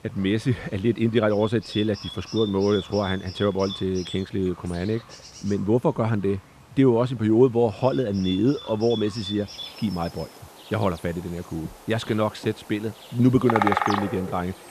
at Messi er lidt indirekte årsag til, at de får skurret mål. Jeg tror, at han, han tager bold til Kingsley Coman, ikke? Men hvorfor gør han det? det er jo også en periode, hvor holdet er nede, og hvor Messi siger, giv mig bolden. Jeg holder fat i den her kugle. Jeg skal nok sætte spillet. Nu begynder vi at spille igen, drenge.